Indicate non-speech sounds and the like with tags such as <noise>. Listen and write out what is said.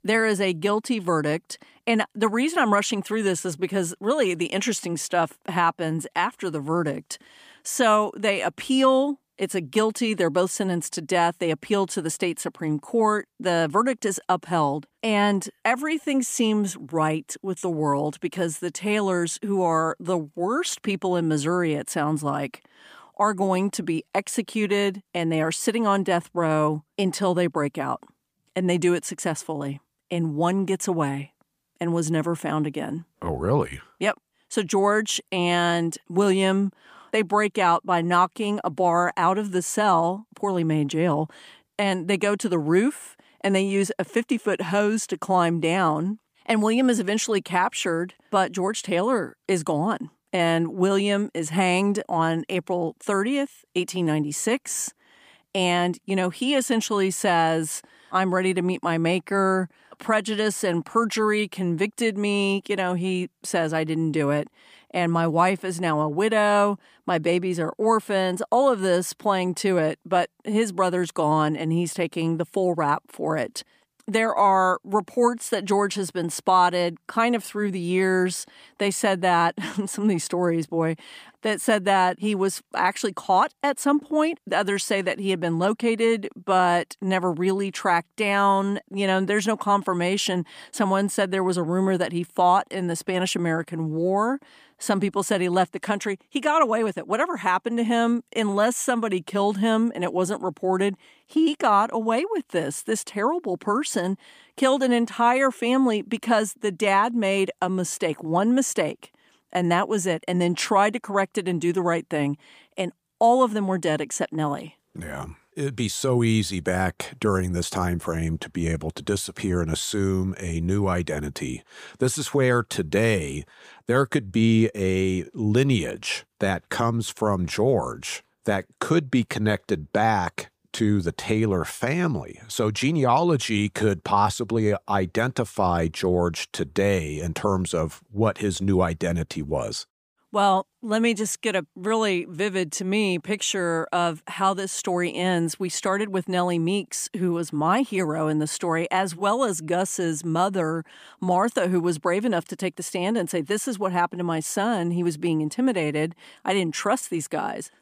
There is a guilty verdict. And the reason I'm rushing through this is because really the interesting stuff happens after the verdict. So they appeal. It's a guilty. They're both sentenced to death. They appeal to the state Supreme Court. The verdict is upheld. And everything seems right with the world because the Taylors, who are the worst people in Missouri, it sounds like, are going to be executed and they are sitting on death row until they break out. And they do it successfully. And one gets away and was never found again. Oh, really? Yep. So George and William. They break out by knocking a bar out of the cell, poorly made jail, and they go to the roof and they use a 50 foot hose to climb down. And William is eventually captured, but George Taylor is gone. And William is hanged on April 30th, 1896. And, you know, he essentially says, I'm ready to meet my maker. Prejudice and perjury convicted me. You know, he says, I didn't do it. And my wife is now a widow. My babies are orphans, all of this playing to it. But his brother's gone and he's taking the full rap for it. There are reports that George has been spotted kind of through the years. They said that <laughs> some of these stories, boy that said that he was actually caught at some point others say that he had been located but never really tracked down you know there's no confirmation someone said there was a rumor that he fought in the Spanish American war some people said he left the country he got away with it whatever happened to him unless somebody killed him and it wasn't reported he got away with this this terrible person killed an entire family because the dad made a mistake one mistake and that was it, and then tried to correct it and do the right thing, and all of them were dead except Nellie. Yeah. It'd be so easy back during this time frame to be able to disappear and assume a new identity. This is where today there could be a lineage that comes from George that could be connected back. To the Taylor family. So, genealogy could possibly identify George today in terms of what his new identity was well let me just get a really vivid to me picture of how this story ends we started with nellie meeks who was my hero in the story as well as gus's mother martha who was brave enough to take the stand and say this is what happened to my son he was being intimidated i didn't trust these guys